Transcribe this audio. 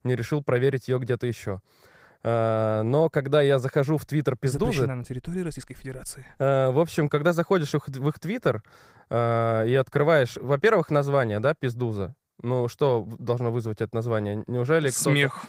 не решил проверить ее где-то еще. Uh, но когда я захожу в Твиттер пиздуза... на территории Российской Федерации... Uh, в общем, когда заходишь в, в их Твиттер uh, и открываешь, во-первых, название, да, пиздуза. Ну, что должно вызвать это название? Неужели, кто- Смех. To,